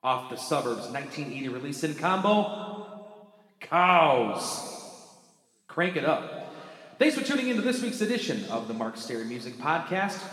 off The Suburbs 1980 release in combo, Cows. Crank it up. Thanks for tuning into this week's edition of the Mark Sterling Music Podcast.